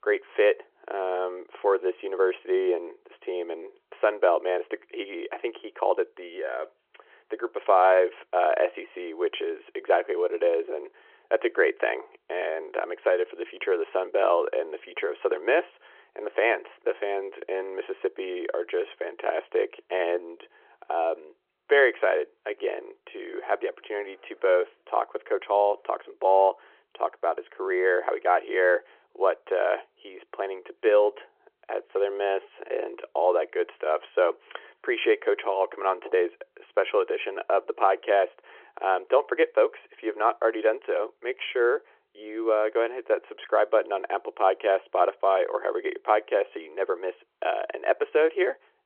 great fit. Um, for this university and this team and Sun Belt, man, it's the, he. I think he called it the uh, the Group of Five uh, SEC, which is exactly what it is, and that's a great thing. And I'm excited for the future of the Sun Belt and the future of Southern Miss and the fans. The fans in Mississippi are just fantastic and um, very excited. Again, to have the opportunity to both talk with Coach Hall, talk some ball, talk about his career, how he got here. What uh, he's planning to build at Southern Miss and all that good stuff. So, appreciate Coach Hall coming on today's special edition of the podcast. Um, don't forget, folks, if you have not already done so, make sure you uh, go ahead and hit that subscribe button on Apple Podcasts, Spotify, or however you get your podcast so you never miss uh, an episode here.